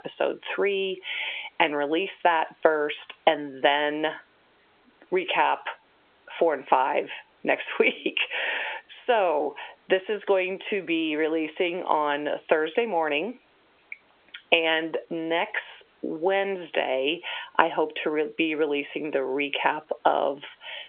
three and release that first and then recap four and five next week. So this is going to be releasing on Thursday morning and next Wednesday. I hope to re- be releasing the recap of,